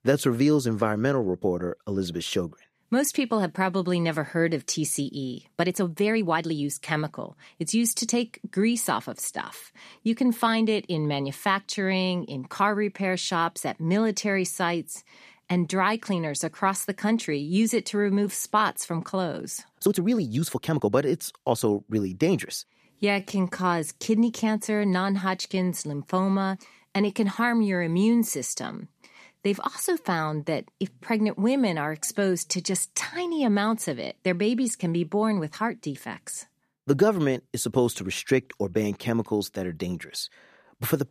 That's Reveal's environmental reporter, Elizabeth Shogren. Most people have probably never heard of TCE. But it's a very widely used chemical. It's used to take grease off of stuff. You can find it in manufacturing, in car repair shops, at military sites, and dry cleaners across the country use it to remove spots from clothes. So it's a really useful chemical, but it's also really dangerous. Yeah, it can cause kidney cancer, non-Hodgkin's lymphoma, and it can harm your immune system. They've also found that if pregnant women are exposed to just tiny amounts of it, their babies can be born with heart defects. The government is supposed to restrict or ban chemicals that are dangerous. But for the